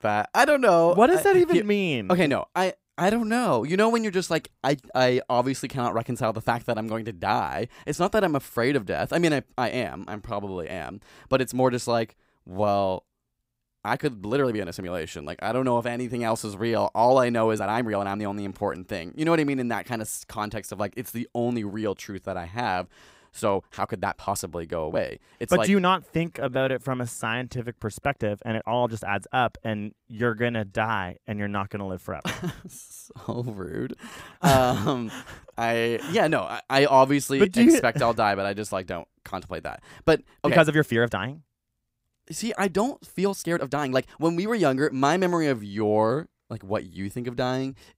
that i don't know what does that I, even hi- mean okay no i i don't know you know when you're just like i i obviously cannot reconcile the fact that i'm going to die it's not that i'm afraid of death i mean i i am i probably am but it's more just like well i could literally be in a simulation like i don't know if anything else is real all i know is that i'm real and i'm the only important thing you know what i mean in that kind of context of like it's the only real truth that i have so how could that possibly go away? It's But like, do you not think about it from a scientific perspective and it all just adds up and you're gonna die and you're not gonna live forever. so rude. Um I yeah, no, I, I obviously do you, expect I'll die, but I just like don't contemplate that. But okay. Because of your fear of dying? See, I don't feel scared of dying. Like when we were younger, my memory of your like, what you think of dying